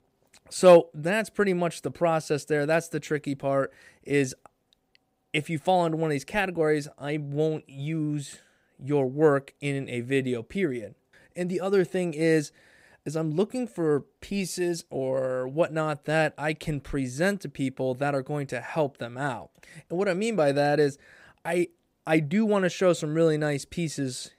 so that's pretty much the process there that's the tricky part is if you fall into one of these categories i won't use your work in a video period and the other thing is is i'm looking for pieces or whatnot that i can present to people that are going to help them out and what i mean by that is i i do want to show some really nice pieces